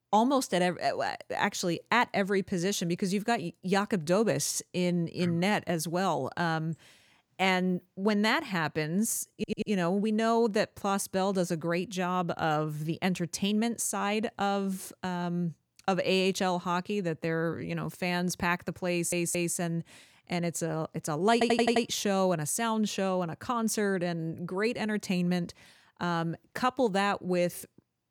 almost at every, actually at every position because you've got Jakob Dobis in in mm-hmm. net as well um and when that happens you know we know that Plus Bell does a great job of the entertainment side of um of AHL hockey that their you know fans pack the place and and it's a it's a light show and a sound show and a concert and great entertainment um couple that with